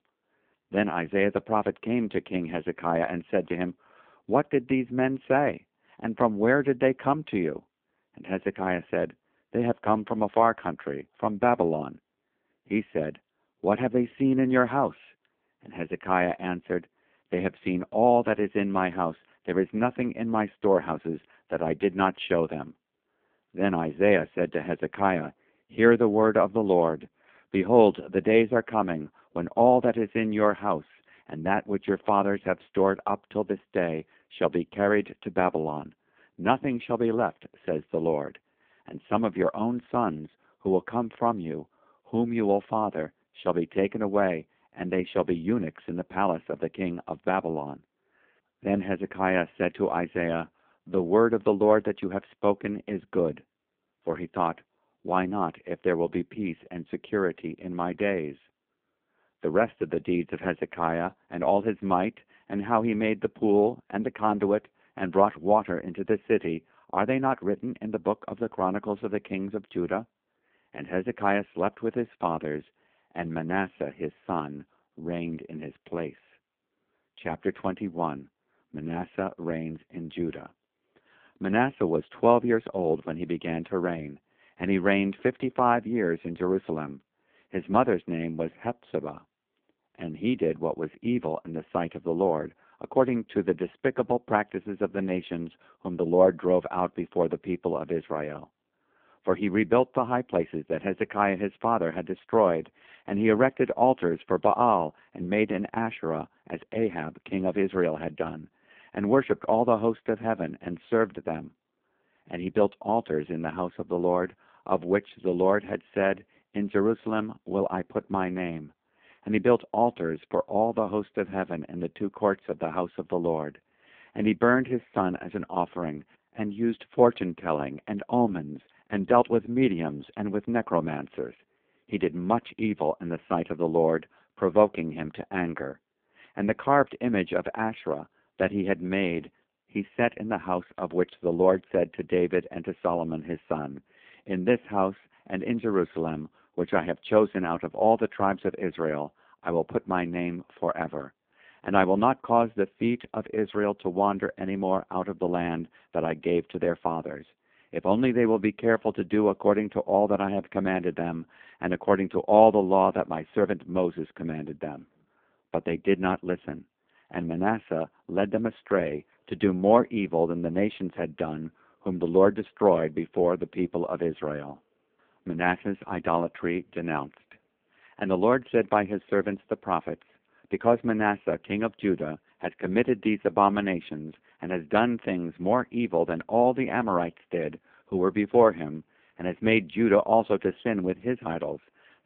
Then Isaiah the prophet came to King Hezekiah and said to him, What did these men say? And from where did they come to you? And Hezekiah said, They have come from a far country, from Babylon. He said, What have they seen in your house? And Hezekiah answered, They have seen all that is in my house. There is nothing in my storehouses that I did not show them. Then Isaiah said to Hezekiah, Hear the word of the Lord. Behold, the days are coming, when all that is in your house, and that which your fathers have stored up till this day, shall be carried to Babylon; nothing shall be left, says the Lord; and some of your own sons, who will come from you, whom you will father, shall be taken away, and they shall be eunuchs in the palace of the king of Babylon." Then Hezekiah said to Isaiah, "The word of the Lord that you have spoken is good." For he thought, why not if there will be peace and security in my days? The rest of the deeds of Hezekiah, and all his might, and how he made the pool, and the conduit, and brought water into the city, are they not written in the book of the chronicles of the kings of Judah? And Hezekiah slept with his fathers, and Manasseh his son reigned in his place. Chapter twenty one Manasseh reigns in Judah. Manasseh was twelve years old when he began to reign. And he reigned fifty-five years in Jerusalem. his mother's name was Hephzibah, and he did what was evil in the sight of the Lord, according to the despicable practices of the nations whom the Lord drove out before the people of Israel. For he rebuilt the high places that Hezekiah his father had destroyed, and he erected altars for Baal and made an Asherah as Ahab, king of Israel had done, and worshipped all the hosts of heaven and served them. And he built altars in the house of the Lord, of which the Lord had said, In Jerusalem will I put my name. And he built altars for all the host of heaven in the two courts of the house of the Lord. And he burned his son as an offering, and used fortune telling, and omens, and dealt with mediums, and with necromancers. He did much evil in the sight of the Lord, provoking him to anger. And the carved image of Asherah that he had made, he set in the house of which the Lord said to David and to Solomon his son In this house and in Jerusalem which I have chosen out of all the tribes of Israel I will put my name forever and I will not cause the feet of Israel to wander any more out of the land that I gave to their fathers if only they will be careful to do according to all that I have commanded them and according to all the law that my servant Moses commanded them But they did not listen and Manasseh led them astray to do more evil than the nations had done, whom the Lord destroyed before the people of Israel. Manasseh's idolatry denounced. And the Lord said by his servants the prophets, Because Manasseh king of Judah has committed these abominations, and has done things more evil than all the Amorites did who were before him, and has made Judah also to sin with his idols,